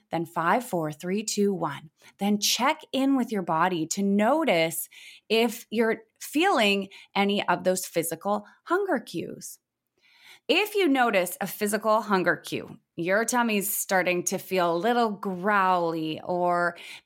Then five, four, three, two, one. Then check in with your body to notice if you're feeling any of those physical hunger cues. If you notice a physical hunger cue, your tummy's starting to feel a little growly or